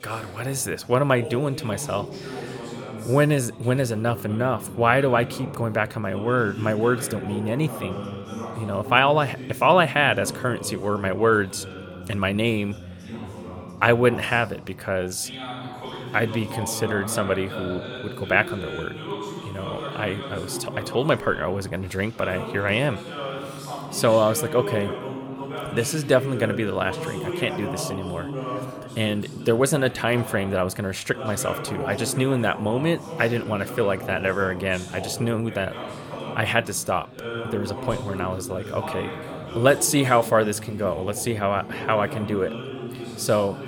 God, what is this? What am I doing to myself? When is, when is enough enough? Why do I keep going back on my word? My words don't mean anything. You know, if I, all I, if all I had as currency were my words and my name, I wouldn't have it because I'd be considered somebody who would go back on their word. You know, I, I was, t- I told my partner I wasn't going to drink, but I, here I am. So I was like, okay. This is definitely going to be the last drink. I can't do this anymore. And there wasn't a time frame that I was going to restrict myself to. I just knew in that moment, I didn't want to feel like that ever again. I just knew that I had to stop. But there was a point where I was like, okay, let's see how far this can go. Let's see how I, how I can do it. So